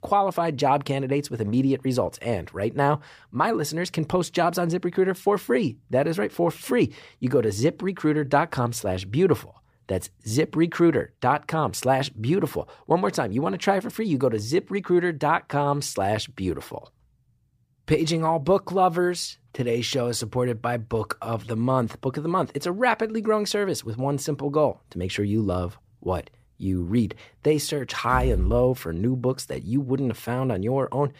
qualified job candidates with immediate results and right now my listeners can post jobs on ziprecruiter for free that is right for free you go to ziprecruiter.com slash beautiful that's ziprecruiter.com slash beautiful one more time you want to try for free you go to ziprecruiter.com slash beautiful paging all book lovers Today's show is supported by Book of the Month. Book of the Month, it's a rapidly growing service with one simple goal to make sure you love what you read. They search high and low for new books that you wouldn't have found on your own,